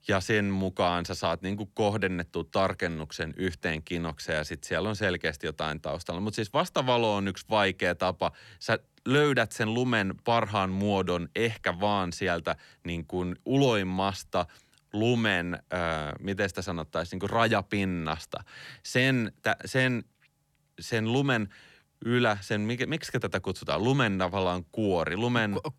ja sen mukaan sä saat niin kuin kohdennettu tarkennuksen yhteen kinokseen ja sitten siellä on selkeästi jotain taustalla. Mutta siis vastavalo on yksi vaikea tapa. Sä löydät sen lumen parhaan muodon ehkä vaan sieltä niin kuin uloimmasta Lumen, äh, miten sitä sanottaisiin, niin rajapinnasta. Sen, tä, sen, sen lumen ylä, sen mik, miksi tätä kutsutaan? Lumen tavallaan kuori. Lumen,